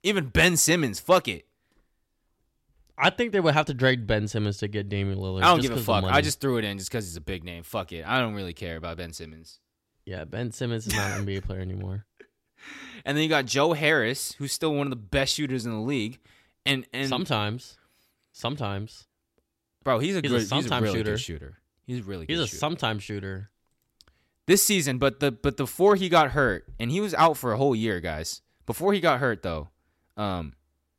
even Ben Simmons. Fuck it. I think they would have to drag Ben Simmons to get Damian Lillard. I don't give a fuck. I just threw it in just because he's a big name. Fuck it. I don't really care about Ben Simmons. Yeah, Ben Simmons is not going to be a player anymore. And then you got Joe Harris, who's still one of the best shooters in the league. And and sometimes. Sometimes. Bro, he's a, he's good, a, he's a really shooter. good shooter. He's a really he's good He's a shooter. sometime shooter. This season, but the but before he got hurt, and he was out for a whole year, guys. Before he got hurt, though, um,